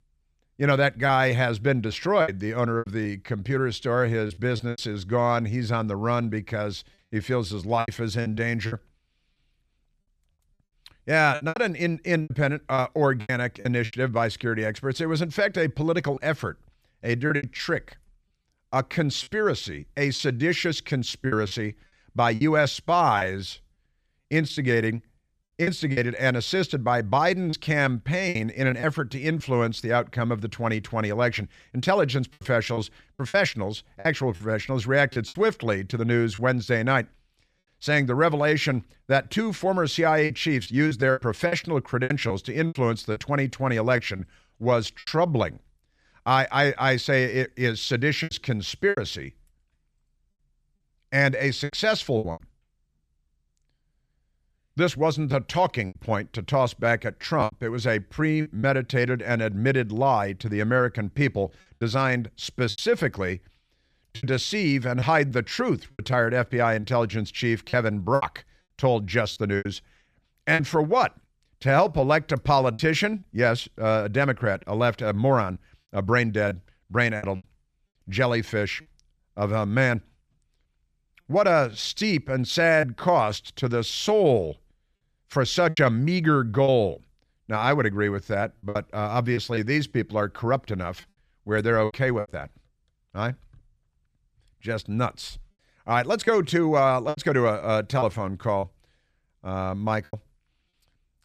you know, that guy has been destroyed. The owner of the computer store, his business is gone. He's on the run because he feels his life is in danger. Yeah, not an in- independent, uh, organic initiative by security experts. It was, in fact, a political effort, a dirty trick, a conspiracy, a seditious conspiracy by U.S. spies instigating instigated and assisted by Biden's campaign in an effort to influence the outcome of the 2020 election. Intelligence professionals, professionals, actual professionals reacted swiftly to the news Wednesday night, saying the revelation that two former CIA chiefs used their professional credentials to influence the 2020 election was troubling. I, I, I say it is seditious conspiracy and a successful one. This wasn't a talking point to toss back at Trump. It was a premeditated and admitted lie to the American people, designed specifically to deceive and hide the truth. Retired FBI intelligence chief Kevin Brock told Just the News, and for what? To help elect a politician? Yes, a Democrat, a left, a moron, a brain dead, brain addled jellyfish of a man. What a steep and sad cost to the soul. For such a meager goal, now I would agree with that, but uh, obviously these people are corrupt enough where they're okay with that. All right? just nuts. All right, let's go to uh, let's go to a, a telephone call, uh, Michael.